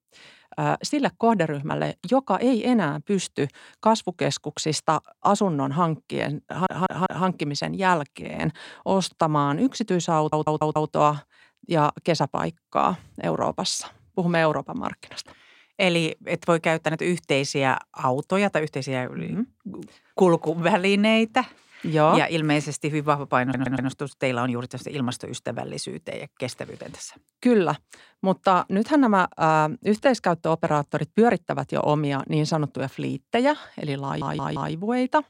sille kohderyhmälle, joka ei enää pysty kasvukeskuksista asunnon hankkien, hankkimisen jälkeen ostamaan yksityisautoa ja kesäpaikkaa Euroopassa. Puhumme Euroopan markkinasta. Eli et voi käyttää näitä yhteisiä autoja tai yhteisiä yli- mm. kulkuvälineitä? Joo. Ja ilmeisesti hyvin vahva painostus teillä on juuri tästä ilmastoystävällisyyteen ja kestävyyteen tässä. Kyllä, mutta nythän nämä ä, yhteiskäyttöoperaattorit pyörittävät jo omia niin sanottuja fliittejä eli laivueita